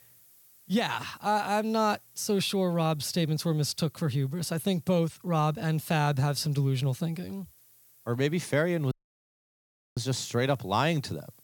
Yeah, I- I'm not so sure Rob's statements were mistook for hubris. I think both Rob and Fab have some delusional thinking. Or maybe Farian was just straight up lying to them